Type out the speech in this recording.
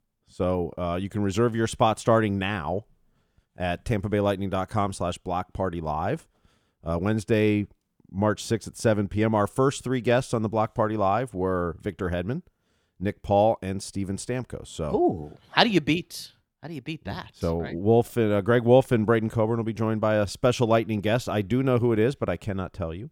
So uh, you can reserve your spot starting now at Tampa Bay Lightning slash block party live uh, Wednesday, March 6th at 7 p.m. Our first three guests on the block party live were Victor Hedman. Nick Paul and Stephen Stamkos. So, Ooh, how do you beat? How do you beat that? So, right. Wolf and, uh, Greg Wolf and Braden Coburn will be joined by a special lightning guest. I do know who it is, but I cannot tell you.